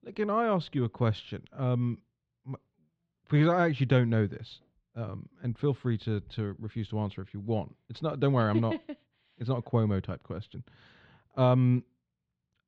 Look, can I ask you a question? Um, because I actually don't know this. Um, and feel free to, to refuse to answer if you want. It's not don't worry, I'm not it's not a Cuomo type question. Um